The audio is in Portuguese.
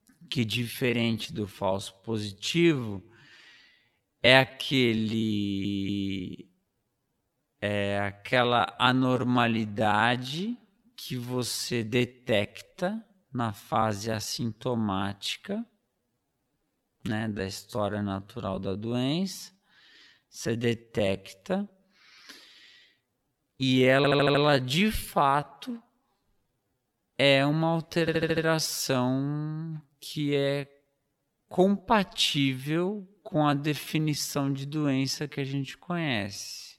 que diferente do falso positivo é aquele é aquela anormalidade que você detecta na fase assintomática né da história natural da doença você detecta e ela de fato é uma alteração que é compatível com a definição de doença que a gente conhece